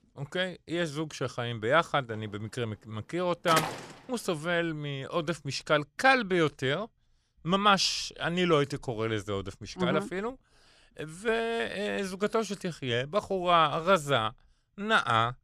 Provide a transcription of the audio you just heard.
אוקיי? יש זוג שהחיים ביחד, אני במקרה מכיר אותם. הוא סובל מעודף משקל קל ביותר. ממש, אני לא הייתי קורא לזה עודף משקל uh-huh. אפילו. וזוגתו של בחורה רזה, נאה,